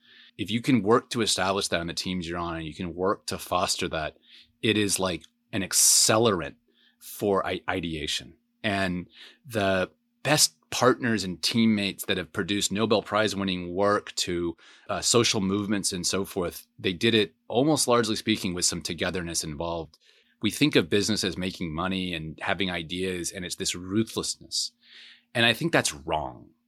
if you can work to establish that on the teams you're on and you can work to foster that, it is like an accelerant for ideation. And the best partners and teammates that have produced Nobel Prize winning work to uh, social movements and so forth, they did it almost largely speaking with some togetherness involved. We think of business as making money and having ideas and it's this ruthlessness. And I think that's wrong.